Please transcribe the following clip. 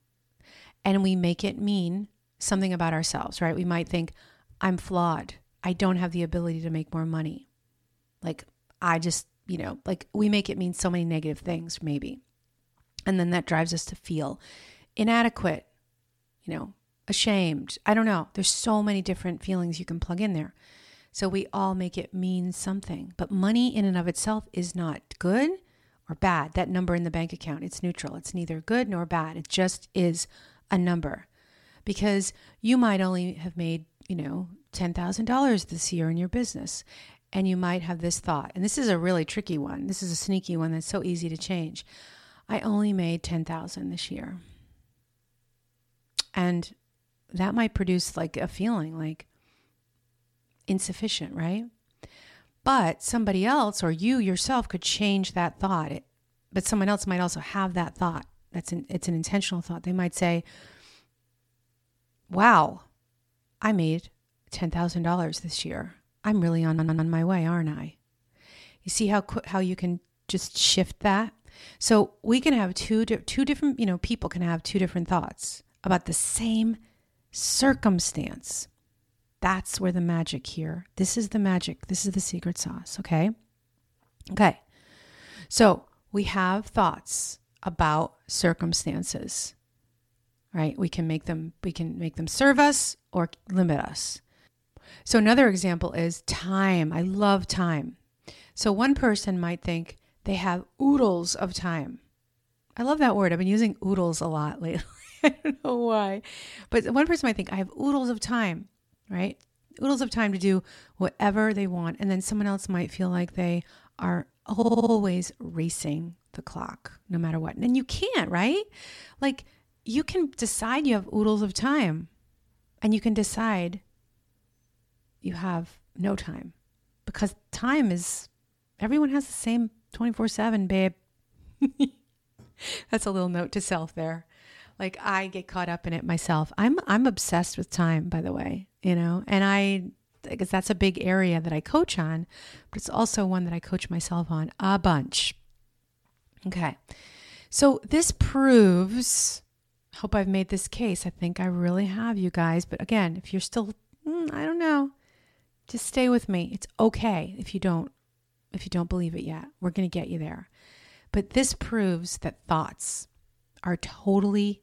and we make it mean something about ourselves right we might think i'm flawed i don't have the ability to make more money like i just you know like we make it mean so many negative things maybe and then that drives us to feel inadequate, you know, ashamed. I don't know. There's so many different feelings you can plug in there. So we all make it mean something. But money in and of itself is not good or bad. That number in the bank account, it's neutral. It's neither good nor bad. It just is a number. Because you might only have made, you know, $10,000 this year in your business. And you might have this thought. And this is a really tricky one. This is a sneaky one that's so easy to change. I only made 10,000 this year, and that might produce like a feeling like insufficient, right? But somebody else or you yourself could change that thought, it, but someone else might also have that thought. That's an, it's an intentional thought. They might say, "Wow, I made10,000 dollars this year. I'm really on my way, aren't I?" You see how, how you can just shift that? So we can have two di- two different you know people can have two different thoughts about the same circumstance. That's where the magic here. This is the magic. This is the secret sauce, okay? Okay. So we have thoughts about circumstances. Right? We can make them we can make them serve us or limit us. So another example is time. I love time. So one person might think they have oodles of time. I love that word. I've been using oodles a lot lately. I don't know why. But one person might think, I have oodles of time, right? Oodles of time to do whatever they want. And then someone else might feel like they are always racing the clock, no matter what. And you can't, right? Like you can decide you have oodles of time, and you can decide you have no time because time is, everyone has the same. 24 7 babe that's a little note to self there like i get caught up in it myself i'm i'm obsessed with time by the way you know and i because that's a big area that i coach on but it's also one that i coach myself on a bunch okay so this proves hope i've made this case i think i really have you guys but again if you're still i don't know just stay with me it's okay if you don't if you don't believe it yet, we're gonna get you there. But this proves that thoughts are totally